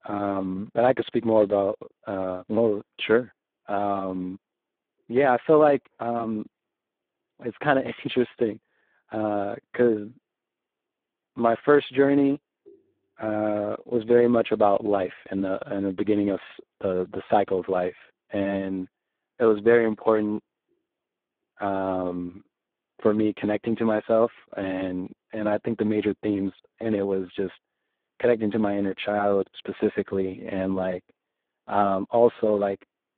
um and i could speak more about uh oh, sure um yeah i feel like um it's kind of interesting uh cuz my first journey uh was very much about life and the in the beginning of the the cycle of life mm-hmm. and it was very important um for me connecting to myself and and i think the major themes and it was just Connecting to my inner child specifically, and like, um, also, like,